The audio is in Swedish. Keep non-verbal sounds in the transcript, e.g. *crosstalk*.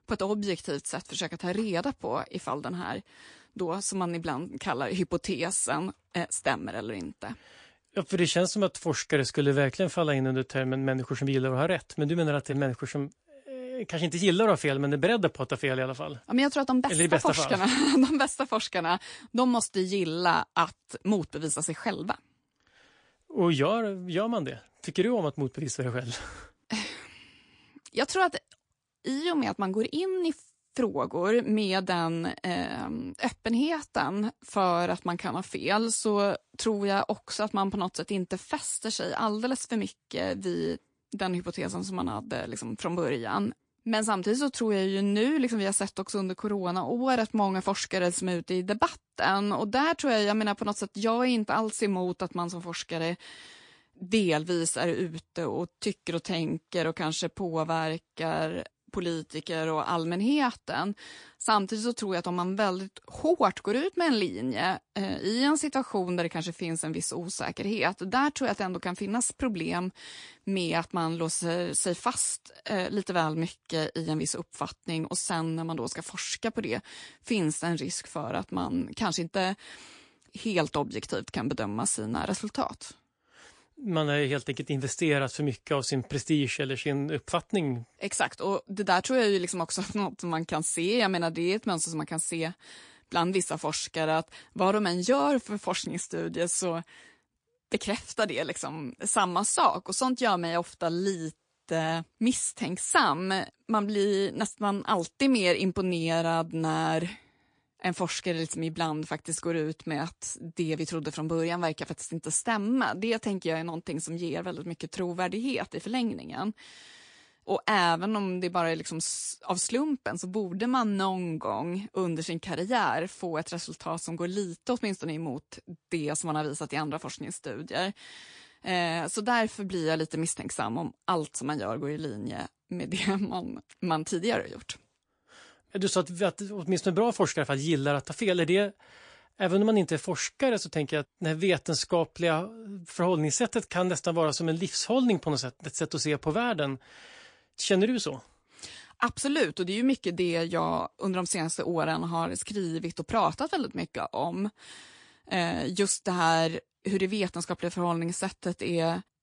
på ett objektivt sätt försöka ta reda på ifall den här, då, som man ibland kallar hypotesen, stämmer eller inte. Ja, för det känns som att forskare skulle verkligen falla in under termen människor som gillar att ha rätt, men du menar att det är människor som kanske inte gillar att ha fel, men är beredda på att ha fel. I alla fall. Ja, men jag tror att de bästa, bästa forskarna, *laughs* de bästa forskarna de måste gilla att motbevisa sig själva. Och gör, gör man det? Tycker du om att motbevisa dig själv? *laughs* jag tror att i och med att man går in i frågor med den eh, öppenheten för att man kan ha fel, så tror jag också att man på något sätt inte fäster sig alldeles för mycket vid den hypotesen som man hade liksom, från början. Men samtidigt så tror jag ju nu, liksom vi har sett också under coronaåret, många forskare som är ute i debatten och där tror jag, jag menar på något sätt, jag är inte alls emot att man som forskare delvis är ute och tycker och tänker och kanske påverkar politiker och allmänheten. Samtidigt så tror jag att om man väldigt hårt går ut med en linje i en situation där det kanske finns en viss osäkerhet. Där tror jag att det ändå kan finnas problem med att man låser sig fast lite väl mycket i en viss uppfattning och sen när man då ska forska på det finns det en risk för att man kanske inte helt objektivt kan bedöma sina resultat. Man har ju helt enkelt investerat för mycket av sin prestige eller sin uppfattning. Exakt, och det där tror jag är ju liksom också är något som man kan se. Jag menar det är ett mönster som man kan se bland vissa forskare att vad de än gör för forskningsstudier så bekräftar det liksom samma sak. Och sånt gör mig ofta lite misstänksam. Man blir nästan alltid mer imponerad när en forskare liksom ibland faktiskt går ut med att det vi trodde från början verkar faktiskt inte stämma. Det tänker jag är någonting som ger väldigt mycket trovärdighet i förlängningen. Och även om det bara är liksom av slumpen så borde man någon gång under sin karriär få ett resultat som går lite åtminstone emot det som man har visat i andra forskningsstudier. Så därför blir jag lite misstänksam om allt som man gör går i linje med det man, man tidigare har gjort. Du sa att åtminstone bra forskare gillar att ta fel. Är det, även om man inte är forskare så tänker jag att det vetenskapliga förhållningssättet kan nästan vara som en livshållning på något sätt, ett sätt att se på världen. Känner du så? Absolut, och det är ju mycket det jag under de senaste åren har skrivit och pratat väldigt mycket om. Just det här hur det vetenskapliga förhållningssättet är